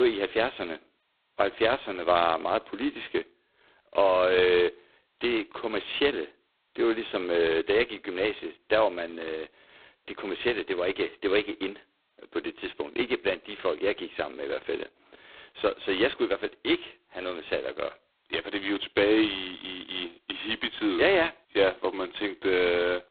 i 70'erne. Og 70'erne var meget politiske. Og øh, det kommersielle, det var ligesom, øh, da jeg gik i gymnasiet, der var man, øh, det kommercielle det var ikke, ikke ind på det tidspunkt. Ikke blandt de folk, jeg gik sammen med i hvert fald. Så, så jeg skulle i hvert fald ikke have noget med salg at gøre. Ja, for det er vi jo tilbage i i, i, i hippietiden. Ja, ja. ja, hvor man tænkte,